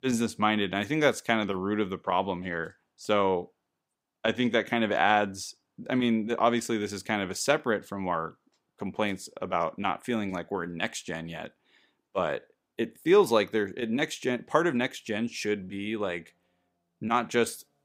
minded, and I think that's kind of the root of the problem here. So, I think that kind of adds. I mean, obviously, this is kind of a separate from our complaints about not feeling like we're next gen yet, but it feels like there, are next gen part of next gen should be like not just